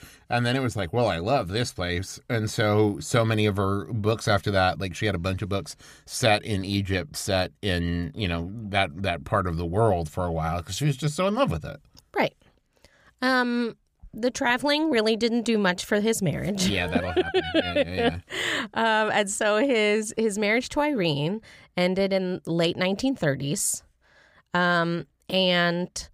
and then it was like, "Well, I love this place." And so so many of her books after that, like she had a bunch of books set in Egypt, set in, you know, that that part of the world for a while because she was just so in love with it. Right. Um the traveling really didn't do much for his marriage. Yeah, that'll happen. Yeah, yeah. um, and so his his marriage to Irene ended in late 1930s, um, and